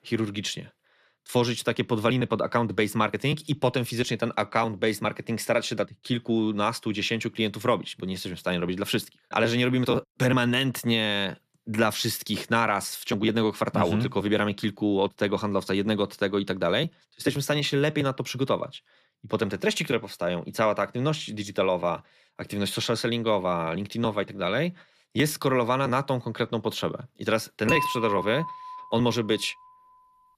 chirurgicznie. Tworzyć takie podwaliny pod account based marketing i potem fizycznie ten account based marketing starać się dla tych kilkunastu, dziesięciu klientów robić, bo nie jesteśmy w stanie robić dla wszystkich. Ale że nie robimy to permanentnie, dla wszystkich naraz w ciągu jednego kwartału mm-hmm. tylko wybieramy kilku od tego handlowca jednego od tego i tak dalej. jesteśmy w stanie się lepiej na to przygotować? I potem te treści, które powstają i cała ta aktywność digitalowa, aktywność social sellingowa, LinkedInowa i tak dalej, jest skorelowana na tą konkretną potrzebę. I teraz ten lejek sprzedażowy, on może być